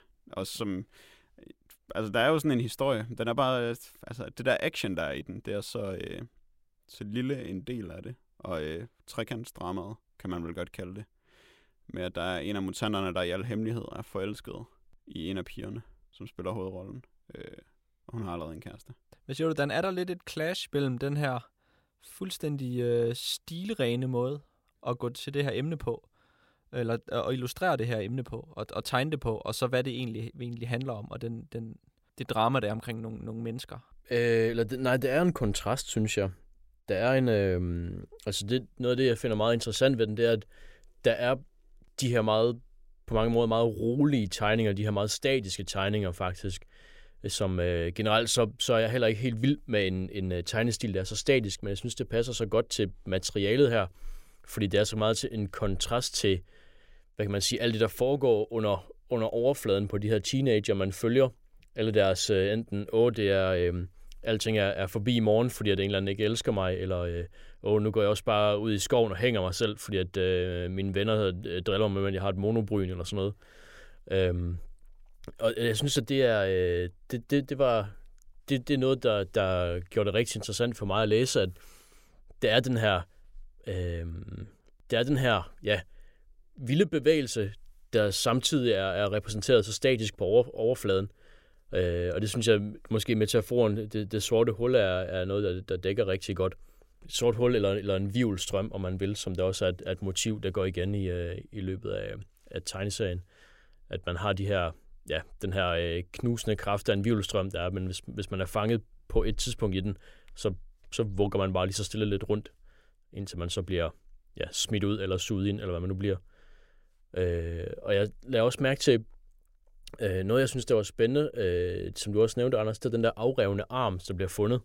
og som, altså der er jo sådan en historie, den er bare, altså det der action, der er i den, det er så, øh, så lille en del af det, og øh, trekantsdramat, kan man vel godt kalde det, med at der er en af mutanterne, der i al hemmelighed er forelsket i en af pigerne, som spiller hovedrollen, øh, og hun har allerede en kæreste. Hvad siger du, der er der lidt et clash mellem den her fuldstændig øh, stilrene måde at gå til det her emne på, eller at illustrere det her emne på og, og tegne det på og så hvad det egentlig egentlig handler om og den, den, det drama der er omkring nogle, nogle mennesker øh, eller det, nej det er en kontrast synes jeg der er en øh, altså det, noget af det jeg finder meget interessant ved den det er, at der er de her meget på mange måder meget rolige tegninger de her meget statiske tegninger faktisk som øh, generelt så, så er jeg heller ikke helt vild med en, en en tegnestil der er så statisk men jeg synes det passer så godt til materialet her fordi det er så meget til en kontrast til, hvad kan man sige, alt det der foregår under under overfladen på de her teenager man følger eller deres enten, åh oh, det er øh, alting er er forbi i morgen, fordi at eller anden ikke elsker mig eller åh oh, nu går jeg også bare ud i skoven og hænger mig selv, fordi at øh, mine venner driller med mig, men jeg har et monobryn eller sådan noget. Øh, og jeg synes at det er øh, det, det det var det det er noget der der gjorde det rigtig interessant for mig at læse, at det er den her der er den her ja, vilde bevægelse, der samtidig er, er repræsenteret så statisk på over, overfladen. Øh, og det synes jeg måske metaforen, det, det sorte hul er, er noget, der, der, dækker rigtig godt. Et sort hul eller, eller en vivelstrøm, om man vil, som der også er et, et, motiv, der går igen i, i løbet af, af, tegneserien. At man har de her, ja, den her knusende kraft af en vivelstrøm, der er, men hvis, hvis, man er fanget på et tidspunkt i den, så, så vugger man bare lige så stille lidt rundt indtil man så bliver ja, smidt ud eller suget ind, eller hvad man nu bliver. Øh, og jeg laver også mærke til øh, noget, jeg synes, det var spændende, øh, som du også nævnte, Anders, det er den der afrevne arm, der bliver fundet.